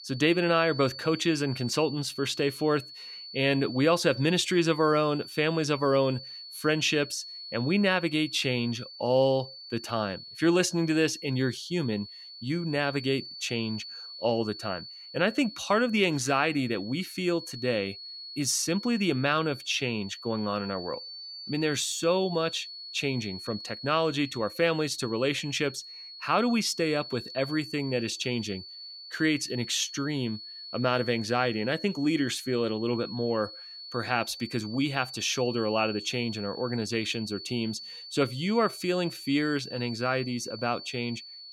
So, David and I are both coaches and consultants for Stay Forth. And we also have ministries of our own, families of our own, friendships, and we navigate change all. The time. If you're listening to this and you're human, you navigate change all the time. And I think part of the anxiety that we feel today is simply the amount of change going on in our world. I mean, there's so much changing from technology to our families to relationships. How do we stay up with everything that is changing? Creates an extreme amount of anxiety. And I think leaders feel it a little bit more perhaps because we have to shoulder a lot of the change in our organizations or teams. So if you are feeling fears and anxieties about change,